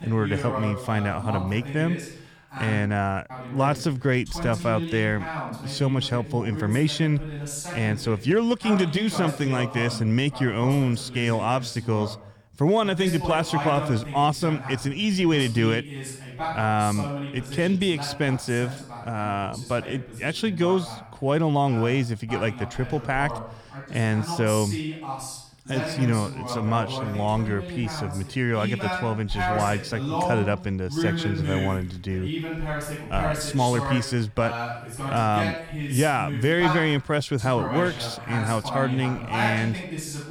in order to help me find out how to make them. And uh, lots of great stuff out there, so much helpful information. And so if you're looking to do something like this and make your own scale obstacles, for one, I think the plaster cloth is awesome. It's an easy way to do it. Um, it can be expensive, uh, but it actually goes quite a long ways if you get like the triple pack. And so, it's you know it's a much longer piece of material. I get the twelve inches wide because I can cut it up into sections if I wanted to do uh, smaller pieces. But um, yeah, very very impressed with how it works and how it's hardening and.